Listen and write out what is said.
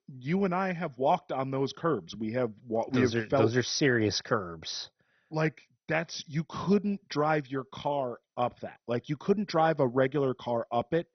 you and i have walked on those curbs we have what those have are felt those like, serious curbs like that's you couldn't drive your car up that. Like you couldn't drive a regular car up it.